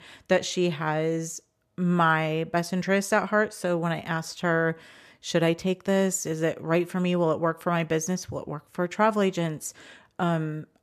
that she has my best interests at heart. So when I asked her, Should I take this? Is it right for me? Will it work for my business? Will it work for travel agents? Um